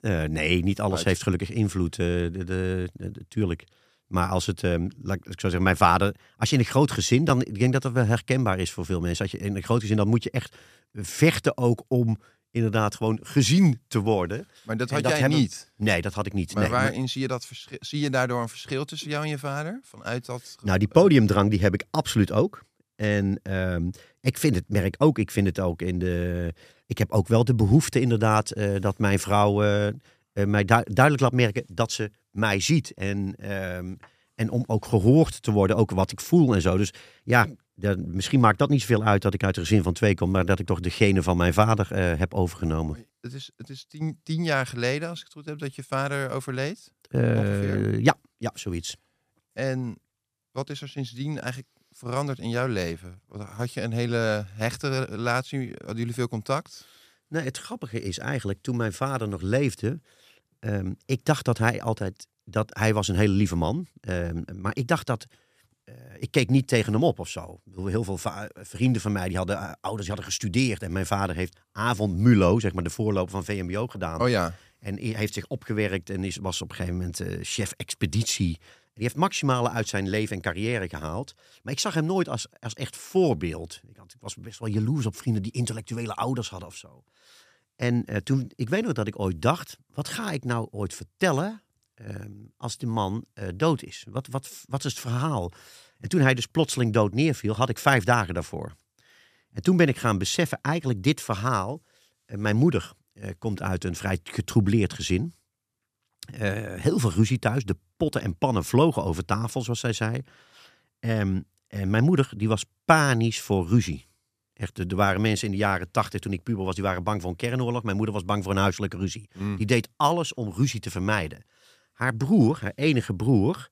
nee, niet alles Luit. heeft gelukkig invloed. Natuurlijk. Uh, maar als het, uh, ik zou zeggen, mijn vader... Als je in een groot gezin, dan ik denk ik dat dat wel herkenbaar is voor veel mensen. Als je in een groot gezin, dan moet je echt vechten ook om... Inderdaad, gewoon gezien te worden. Maar dat had dat jij hebben... niet. Nee, dat had ik niet. Maar nee, waarin niet. zie je dat verschil? Zie je daardoor een verschil tussen jou en je vader? Vanuit dat... Nou, die podiumdrang, die heb ik absoluut ook. En um, ik vind het merk ik ook. Ik vind het ook in de. Ik heb ook wel de behoefte inderdaad, uh, dat mijn vrouw uh, uh, mij du- duidelijk laat merken dat ze mij ziet. En, um, en om ook gehoord te worden. Ook wat ik voel en zo. Dus ja. Misschien maakt dat niet zoveel uit dat ik uit een gezin van twee kom... maar dat ik toch de genen van mijn vader uh, heb overgenomen. Het is, het is tien, tien jaar geleden, als ik het goed heb, dat je vader overleed? Uh, ja, ja, zoiets. En wat is er sindsdien eigenlijk veranderd in jouw leven? Had je een hele hechte relatie? Hadden jullie veel contact? Nee, Het grappige is eigenlijk, toen mijn vader nog leefde... Um, ik dacht dat hij altijd... Dat hij was een hele lieve man, um, maar ik dacht dat... Uh, ik keek niet tegen hem op of zo. Heel veel va- vrienden van mij die hadden uh, ouders die hadden gestudeerd. En mijn vader heeft Avond Mulo, zeg maar de voorloper van VMBO, gedaan. Oh, ja. En hij heeft zich opgewerkt en is, was op een gegeven moment uh, chef expeditie. Die heeft maximale uit zijn leven en carrière gehaald. Maar ik zag hem nooit als, als echt voorbeeld. Ik, had, ik was best wel jaloers op vrienden die intellectuele ouders hadden of zo. En uh, toen, ik weet nog dat ik ooit dacht: wat ga ik nou ooit vertellen? Uh, als die man uh, dood is? Wat, wat, wat is het verhaal? En toen hij dus plotseling dood neerviel, had ik vijf dagen daarvoor. En toen ben ik gaan beseffen, eigenlijk dit verhaal. Uh, mijn moeder uh, komt uit een vrij getroubleerd gezin. Uh, heel veel ruzie thuis. De potten en pannen vlogen over tafels, zoals zij zei. En um, mijn moeder, die was panisch voor ruzie. Echt, er waren mensen in de jaren tachtig, toen ik puber was, die waren bang voor een kernoorlog. Mijn moeder was bang voor een huiselijke ruzie. Mm. Die deed alles om ruzie te vermijden. Haar broer, haar enige broer,